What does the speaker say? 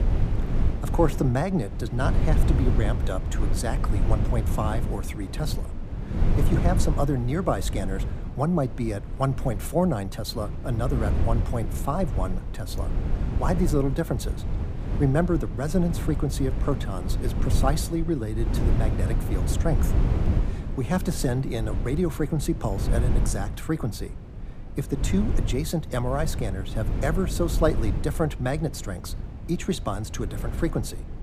Of course, the magnet does not have to be ramped up to exactly 1.5 or 3 Tesla. If you have some other nearby scanners, one might be at 1.49 Tesla, another at 1.51 Tesla. Why these little differences? Remember, the resonance frequency of protons is precisely related to the magnetic field strength. We have to send in a radio frequency pulse at an exact frequency. If the two adjacent MRI scanners have ever so slightly different magnet strengths, each responds to a different frequency.